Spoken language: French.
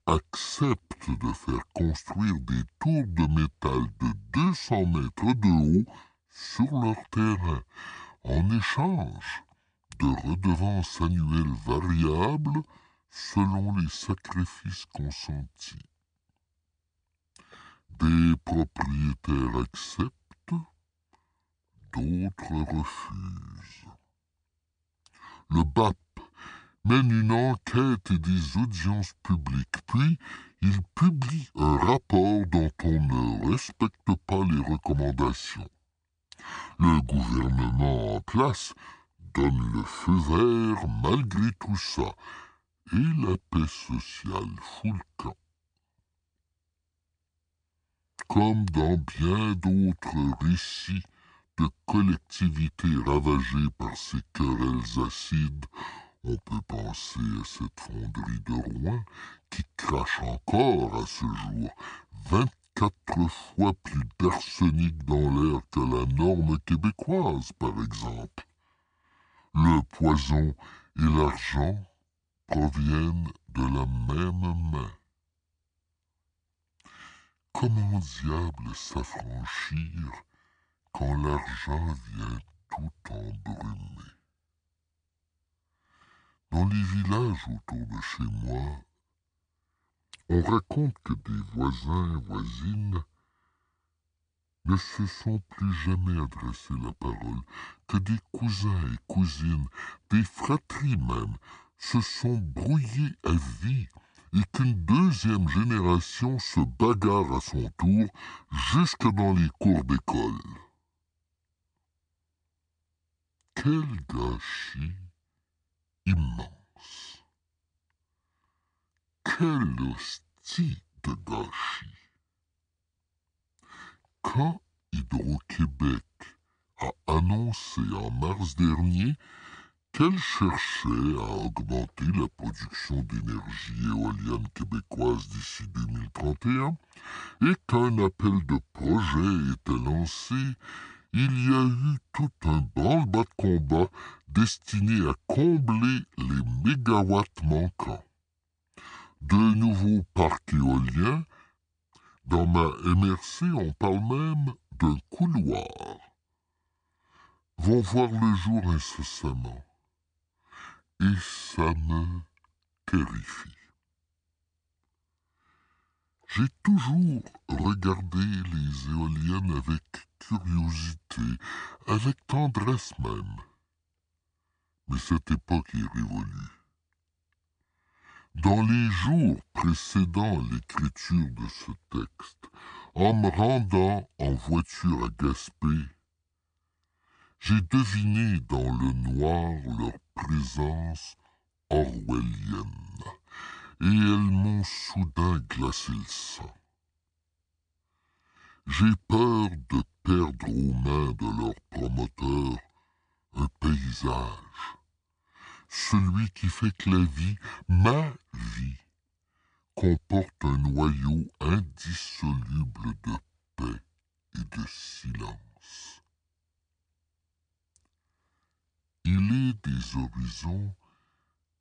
acceptent de faire construire des tours de métal de 200 mètres de haut sur leur terrain, en échange de redevances annuelles variables selon les sacrifices consentis. Des propriétaires acceptent, d'autres refusent. Le BAP mène une enquête et des audiences publiques puis il publie un rapport dont on ne respecte pas les recommandations. Le gouvernement en place donne le feu vert malgré tout ça, et la paix sociale fout le camp. Comme dans bien d'autres récits de collectivités ravagées par ces querelles acides, on peut penser à cette fonderie de Rouen qui crache encore à ce jour vingt quatre fois plus d'arsenic dans l'air que la norme québécoise, par exemple. Le poison et l'argent proviennent de la même main. Comment diable s'affranchir quand l'argent vient tout embrumer Dans les villages autour de chez moi, on raconte que des voisins et voisines ne se sont plus jamais adressés la parole, que des cousins et cousines, des fratries même, se sont brouillés à vie, et qu'une deuxième génération se bagarre à son tour jusque dans les cours d'école. Quel gâchis immense Quel hostie de gâchis Quand Hydro-Québec a annoncé en mars dernier qu'elle cherchait à augmenter la production d'énergie éolienne québécoise d'ici 2031 et qu'un appel de projet était lancé, il y a eu tout un branle-bas de combat destiné à combler les mégawatts manquants. De nouveaux parcs éoliens, dans ma MRC, on parle même d'un couloir, vont voir le jour incessamment, et ça me terrifie. J'ai toujours regardé les éoliennes avec curiosité, avec tendresse même, mais cette époque est révolue. Dans les jours précédant l'écriture de ce texte, en me rendant en voiture à Gaspé, j'ai deviné dans le noir leur présence orwellienne, et elles m'ont soudain glacé le sang. J'ai peur de perdre aux mains de leurs promoteurs un paysage, celui qui fait que la vie, ma vie, comporte un noyau indissoluble de paix et de silence. Il est des horizons